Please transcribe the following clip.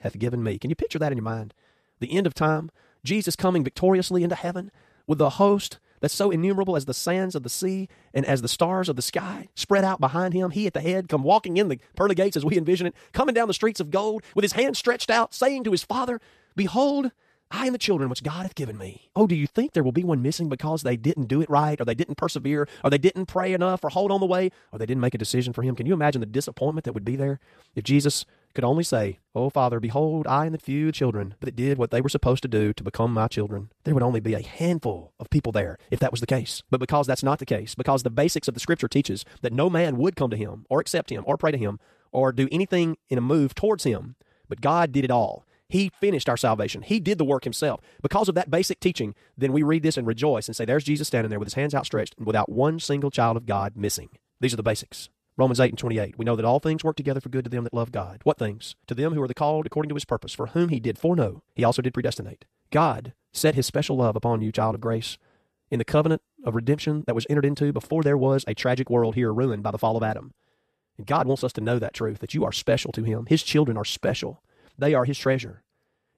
hath given me can you picture that in your mind the end of time jesus coming victoriously into heaven with the host that's so innumerable as the sands of the sea and as the stars of the sky spread out behind him he at the head come walking in the pearly gates as we envision it coming down the streets of gold with his hands stretched out saying to his father behold I and the children which God hath given me. Oh, do you think there will be one missing because they didn't do it right, or they didn't persevere, or they didn't pray enough, or hold on the way, or they didn't make a decision for Him? Can you imagine the disappointment that would be there if Jesus could only say, Oh, Father, behold, I and the few children that did what they were supposed to do to become my children there would only be a handful of people there if that was the case but because that's not the case because the basics of the scripture teaches that no man would come to him or accept him or pray to him or do anything in a move towards him but god did it all he finished our salvation he did the work himself because of that basic teaching then we read this and rejoice and say, "There's Jesus standing there with his hands outstretched and without one single child of God missing." These are the basics. Romans eight and twenty-eight. We know that all things work together for good to them that love God. What things? To them who are the called according to His purpose, for whom He did foreknow, He also did predestinate. God set His special love upon you, child of grace, in the covenant. Of redemption that was entered into before there was a tragic world here ruined by the fall of Adam. And God wants us to know that truth that you are special to Him. His children are special, they are His treasure.